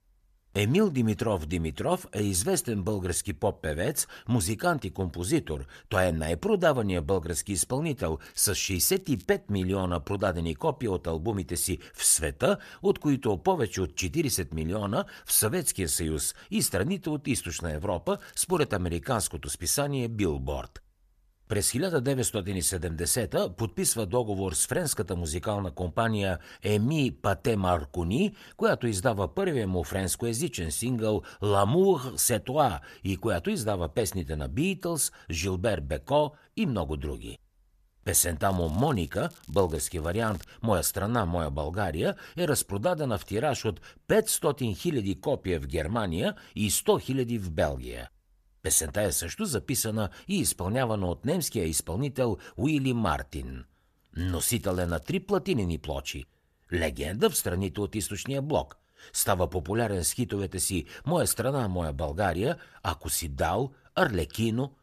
Емил Димитров Димитров е известен български поп певец, музикант и композитор. Той е най-продавания български изпълнител с 65 милиона продадени копия от албумите си в света, от които повече от 40 милиона в Съветския съюз и страните от Източна Европа, според американското списание Билборд. През 1970 подписва договор с френската музикална компания Еми Пате Маркони, която издава първия му френскоязичен сингъл «Ламур Сетуа» и която издава песните на Битлз, Жилбер Беко и много други. Песента му «Моника», български вариант «Моя страна, моя България» е разпродадена в тираж от 500 000 копия в Германия и 100 000 в Белгия. Песента е също записана и изпълнявана от немския изпълнител Уили Мартин. Носител е на три платинени плочи. Легенда в страните от източния блок. Става популярен с хитовете си «Моя страна, моя България», «Ако си дал», «Арлекино»,